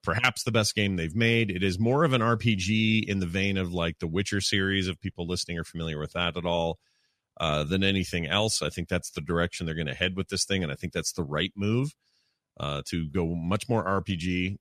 perhaps the best game they've made it is more of an rpg in the vein of like the witcher series if people listening are familiar with that at all uh, than anything else i think that's the direction they're going to head with this thing and i think that's the right move uh, to go much more rpg